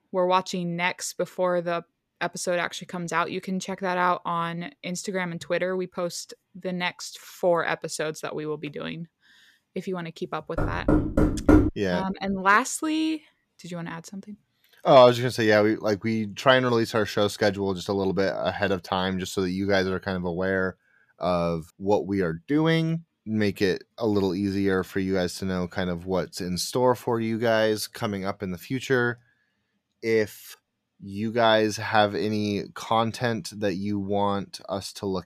we're watching next before the episode actually comes out, you can check that out on Instagram and Twitter. We post the next four episodes that we will be doing if you want to keep up with that. Yeah. Um, and lastly, did you want to add something? Oh, I was just gonna say, yeah, we like we try and release our show schedule just a little bit ahead of time, just so that you guys are kind of aware of what we are doing, make it a little easier for you guys to know kind of what's in store for you guys coming up in the future. If you guys have any content that you want us to